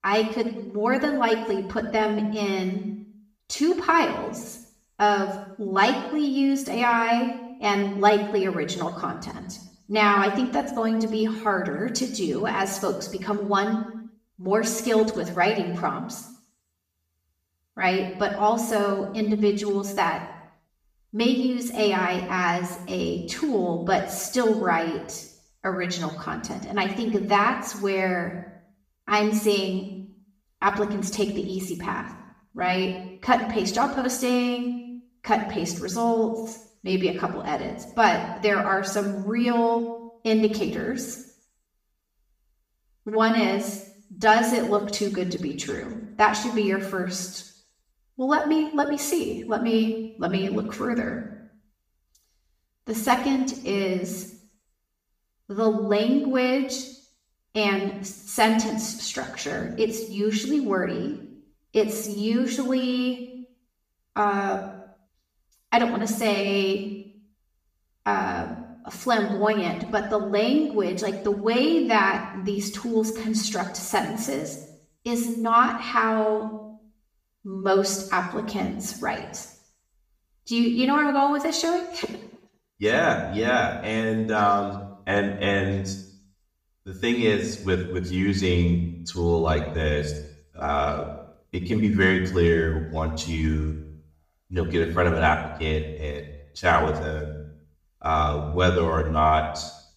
I could more than likely put them in two piles of likely used AI and likely original content. Now I think that's going to be harder to do as folks become one. More skilled with writing prompts, right? But also individuals that may use AI as a tool, but still write original content. And I think that's where I'm seeing applicants take the easy path, right? Cut and paste job posting, cut and paste results, maybe a couple edits. But there are some real indicators. One is, does it look too good to be true? That should be your first. Well, let me let me see. Let me let me look further. The second is the language and sentence structure. It's usually wordy. It's usually uh I don't want to say uh flamboyant but the language like the way that these tools construct sentences is not how most applicants write do you you know where i'm going with this joey yeah yeah and um and and the thing is with with using a tool like this uh, it can be very clear once to you, you know get in front of an applicant and chat with a uh, whether or not